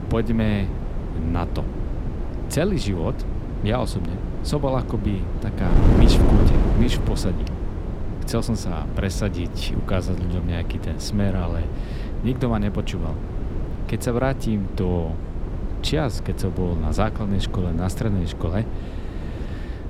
poďme na to. Celý život, ja osobne, som bol akoby taká myš v kúte, myš v posadí. Chcel som sa presadiť, ukázať ľuďom nejaký ten smer, ale nikto ma nepočúval. Keď sa vrátim do čias, keď som bol na základnej škole, na strednej škole,